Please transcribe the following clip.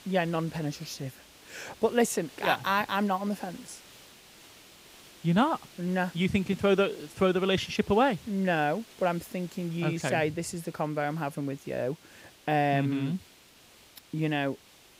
yeah non-penetrative but listen yeah. I, I, i'm not on the fence you're not no you thinking throw the throw the relationship away no but i'm thinking you okay. say this is the convo i'm having with you um mm-hmm. you know